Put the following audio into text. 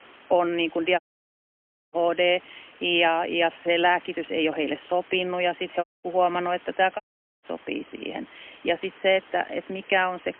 on niin kuin diagnosoitu ADHD, ja, ja se lääkitys ei ole heille sopinut, ja sitten he ovat niin huomannut, että tämä kannabis sopii siihen. Ja sitten se, että, että mikä on se